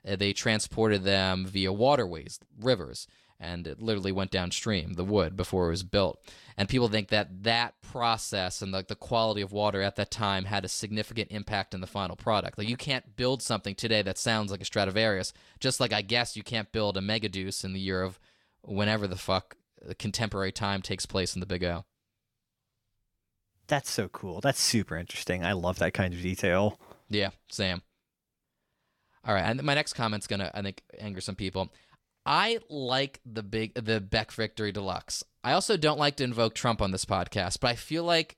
they transported them via waterways, rivers. And it literally went downstream the wood before it was built, and people think that that process and the, the quality of water at that time had a significant impact in the final product. Like you can't build something today that sounds like a Stradivarius, just like I guess you can't build a Megaduce in the year of, whenever the fuck the contemporary time takes place in the Big O. That's so cool. That's super interesting. I love that kind of detail. Yeah, Sam. All right, and my next comment's gonna I think anger some people. I like the big the Beck victory deluxe. I also don't like to invoke Trump on this podcast but I feel like